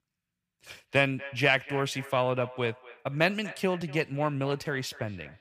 Then Jack Dorsey followed up with Amendment killed to get more military spending.